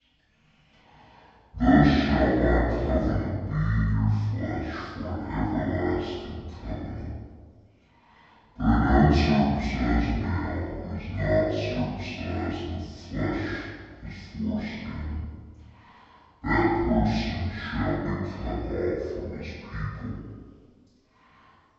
Thus shall my covenant be in your flesh for an everlasting covenant. But an uncircumcised male who is not circumcised in the flesh of his foreskin, that person shall be cut off from his people.